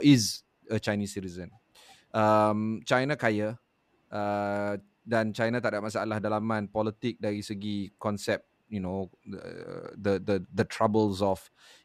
is a chinese citizen um china kaya uh dan china tidak masalah dalaman politik dari segi concept you know the the the troubles of